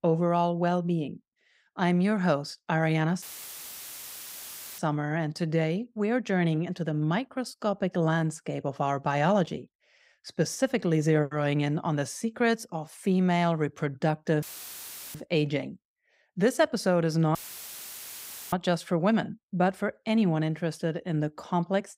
overall well-being. I'm your host, Arianna Summer, and today we are journeying into the microscopic landscape of our biology, specifically zeroing in on the secrets of female reproductive aging. This episode is not just for women, but for anyone interested in the complex